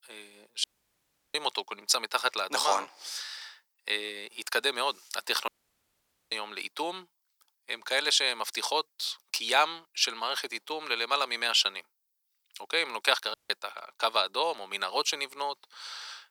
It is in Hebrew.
שהרבה רואים אותו, כי הוא נמצא מתחת לאדמה, נכון. התקדם מאוד. הטכנולוגיות היום לאיתום, הן כאלה שמבטיחות קיים של מערכת איתום ללמעלה ממאה שנים. אוקיי, okay, אם לוקח כרגע את הקו האדום או מנהרות שנבנות,